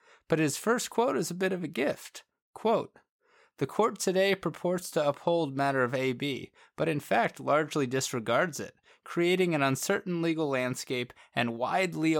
but his first quote is a bit of a gift quote the court today purports to uphold matter of a b but in fact largely disregards it creating an uncertain legal landscape and widely